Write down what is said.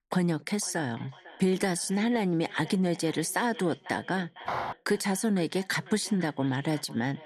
번역했어요. 빌다순 하나님이 악인의 죄를 쌓아두었다가 그 자손에게 갚으신다고 말하지만